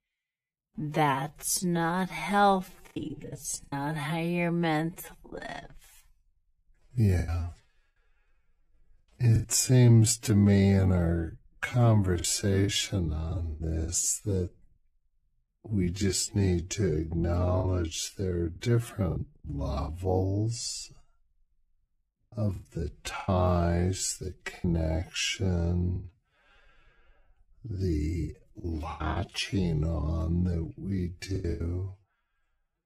that's not healthy. That's not how you're meant to live yeah. It seems to me in our conversation on this that we just need to acknowledge there are different levels of the ties, the connection, the latching on that we do.